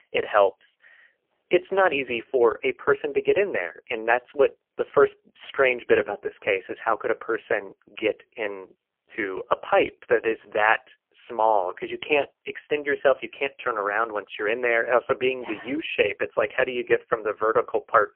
it helps it's not easy for a person to get in there and that's what the first strange bit about this case is how could a person get into a pipe that is that small? Because you can't extend yourself. You can't turn around once you're in there. Also, being yeah. the U shape, it's like how do you get from the vertical part